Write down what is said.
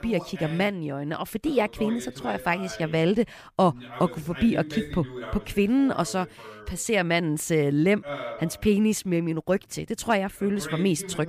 og kigger manden i øjnene. Og fordi jeg er kvinde, så tror jeg faktisk, at jeg valgte at, at gå forbi og kigge på, på kvinden. Og så passerer mandens uh, lem, hans penis, med min ryg til. Det tror jeg føles var mest